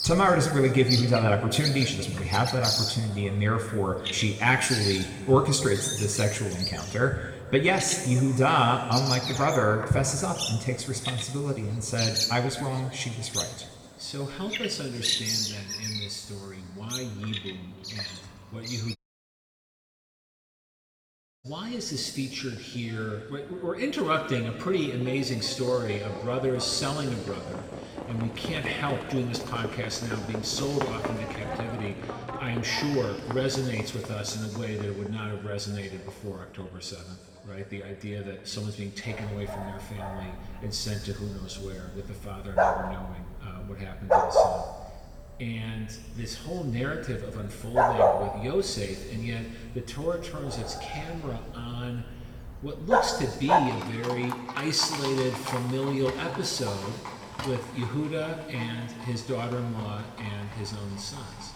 Tamar doesn't really give Yehuda that opportunity. She doesn't really have that opportunity. And therefore, she actually orchestrates the sexual encounter. But yes, Yehuda, unlike the brother, fesses up and takes responsibility and said, I was wrong. She was right. So help us understand then in this story why Yibum and. What Yehudah Why is this featured here? We're, we're interrupting a pretty amazing story of brothers selling a brother, and we can't help doing this podcast now being sold off into captivity. I am sure resonates with us in a way that it would not have resonated before October 7th, right? The idea that someone's being taken away from their family and sent to who knows where with the father never knowing uh, what happened to the son. And this whole narrative of unfolding with Yosef, and yet the Torah turns its camera on what looks to be a very isolated familial episode. With Yehuda and his daughter-in-law and his own sons.